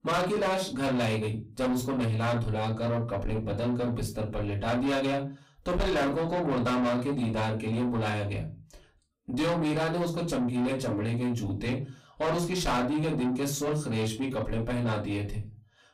ماں کی لاش گھر لائی گئی جب اس کو نہلا دھلا کر اور کپڑے بدل کر بستر پر لٹا دیا گیا تو پھر لڑکوں کو مردہ ماں کے دیدار کے لیے بلایا گیا دیو میرا نے اس کو چمکیلے چمڑے کے جوتے اور اس کی شادی کے دن کے سرخ ریشمی کپڑے پہنا دیے تھے